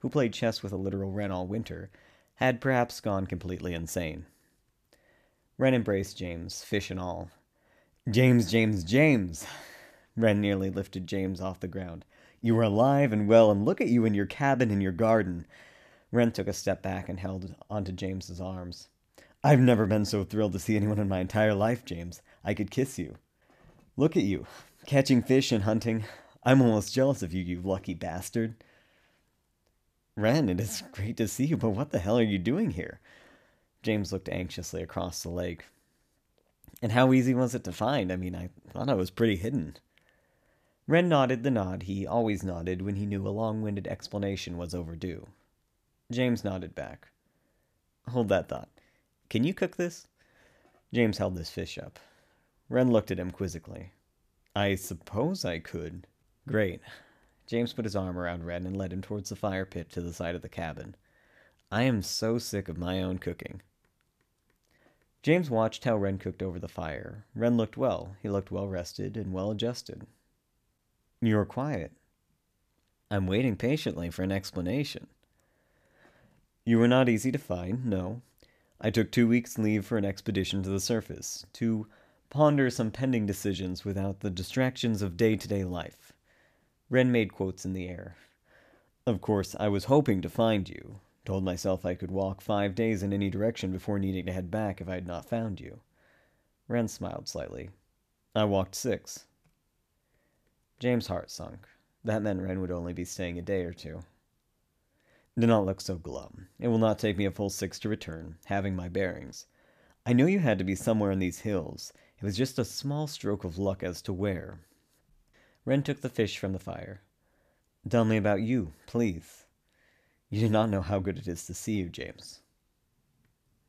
who played chess with a literal Wren all winter, had perhaps gone completely insane. Wren embraced James, fish and all. James, James, James! Wren nearly lifted James off the ground. You are alive and well, and look at you in your cabin in your garden. Wren took a step back and held onto James's arms. I've never been so thrilled to see anyone in my entire life, James. I could kiss you. Look at you, catching fish and hunting. I'm almost jealous of you, you lucky bastard. Wren, it is great to see you, but what the hell are you doing here? James looked anxiously across the lake. And how easy was it to find? I mean, I thought I was pretty hidden. Ren nodded the nod he always nodded when he knew a long-winded explanation was overdue. James nodded back. Hold that thought. Can you cook this? James held this fish up. Ren looked at him quizzically. I suppose I could. Great. James put his arm around Ren and led him towards the fire pit to the side of the cabin. I am so sick of my own cooking. James watched how Ren cooked over the fire. Ren looked well. He looked well-rested and well-adjusted. You're quiet. I'm waiting patiently for an explanation. You were not easy to find, no. I took two weeks leave for an expedition to the surface to ponder some pending decisions without the distractions of day to day life. Ren made quotes in the air. Of course, I was hoping to find you, told myself I could walk five days in any direction before needing to head back if I had not found you. Ren smiled slightly. I walked six james heart sunk that meant wren would only be staying a day or two do not look so glum it will not take me a full six to return having my bearings i knew you had to be somewhere in these hills it was just a small stroke of luck as to where. wren took the fish from the fire tell me about you please you do not know how good it is to see you james